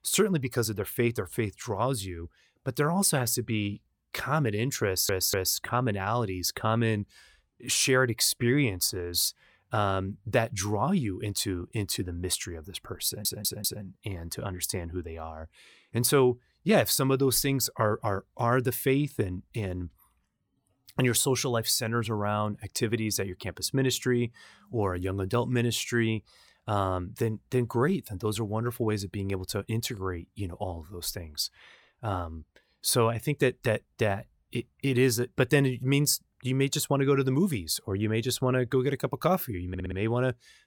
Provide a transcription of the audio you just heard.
certainly because of their faith Their faith draws you, but there also has to be common interests, commonalities, common shared experiences. Um, that draw you into into the mystery of this person and to understand who they are, and so yeah, if some of those things are are are the faith and and, and your social life centers around activities at your campus ministry or a young adult ministry, um, then then great, then those are wonderful ways of being able to integrate you know all of those things. Um, so I think that that that it, it is, a, but then it means. You may just want to go to the movies, or you may just want to go get a cup of coffee, or you may want to